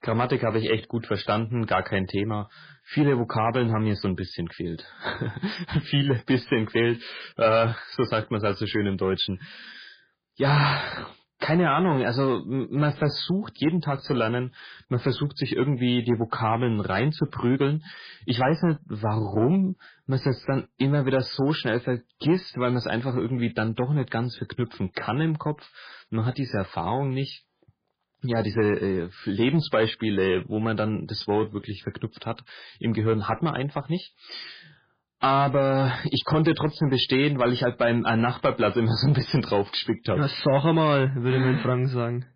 Grammatik habe ich echt gut verstanden, gar kein Thema. Viele Vokabeln haben mir so ein bisschen gefehlt. Viele bisschen gefehlt. Äh, so sagt man es halt so schön im Deutschen. Ja. Keine Ahnung, also, m- man versucht jeden Tag zu lernen. Man versucht sich irgendwie die Vokabeln reinzuprügeln. Ich weiß nicht, warum man es jetzt dann immer wieder so schnell vergisst, weil man es einfach irgendwie dann doch nicht ganz verknüpfen kann im Kopf. Man hat diese Erfahrung nicht. Ja, diese äh, Lebensbeispiele, wo man dann das Wort wirklich verknüpft hat, im Gehirn hat man einfach nicht. Aber ich konnte trotzdem bestehen, weil ich halt beim Nachbarplatz immer so ein bisschen draufgespickt habe. Ja, sag mal, würde man Frank sagen.